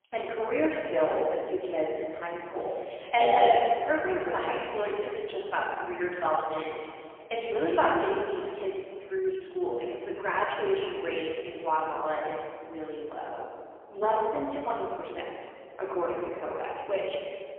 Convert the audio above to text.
and career skills to kids in high school. And, and the program for the high schoolers isn't just about career development, it's really about getting these kids through school because the graduation rate in Guatemala is really low less than 20%, according to co ed, which